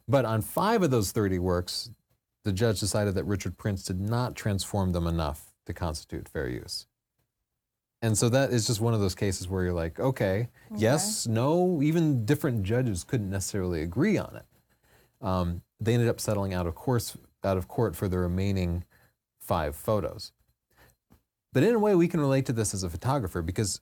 But on five of those 30 works, the judge decided that Richard Prince did not transform them enough to constitute fair use. And so that is just one of those cases where you're like, okay, okay. yes, no. even different judges couldn't necessarily agree on it. Um, they ended up settling out of course out of court for the remaining five photos. But in a way we can relate to this as a photographer because